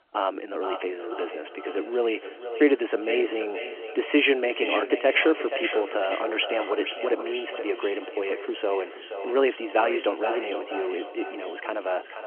um, in the early phases of the business because it really created this amazing decision-making architecture for people to understand what it what it means to be a great employee at Crusoe and and really if these values don't resonate with you it, it, you know it was kind of a